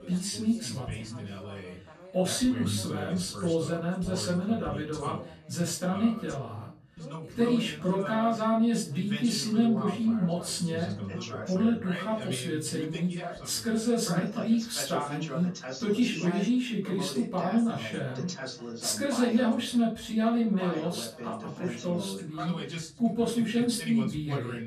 písmích svatých, o synu svém splozeném ze semene Davidova ze strany těla, kterýž prokázán jest býti synem božím mocně podle ducha posvěcení, skrze z vstání, totiž o Ježíši Kristu, Pánu našem, skrze něhož jsme přijali milost a apoštolství ku poslušenství víry